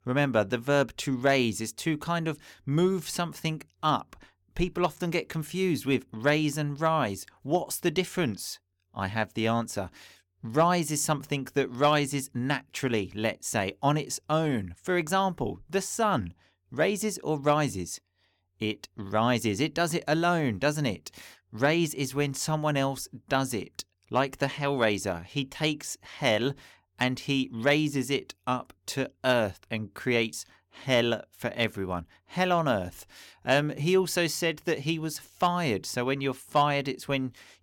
Remember, the verb to raise is to kind of move something up people often get confused with raise and rise what's the difference i have the answer rise is something that rises naturally let's say on its own for example the sun raises or rises it rises it does it alone doesn't it raise is when someone else does it like the hellraiser he takes hell and he raises it up to earth and creates Hell for everyone, hell on earth. Um, he also said that he was fired. So, when you're fired, it's when